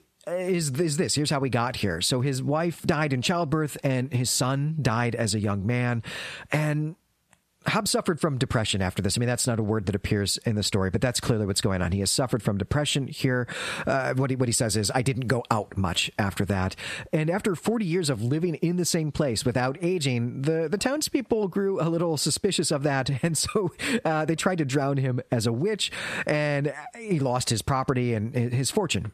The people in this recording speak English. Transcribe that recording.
is, is this here's how we got here so his wife died in childbirth and his son died as a young man and Hobb suffered from depression after this. I mean, that's not a word that appears in the story, but that's clearly what's going on. He has suffered from depression here. Uh, what he what he says is, "I didn't go out much after that." And after forty years of living in the same place without aging, the the townspeople grew a little suspicious of that, and so uh, they tried to drown him as a witch and he lost his property and his fortune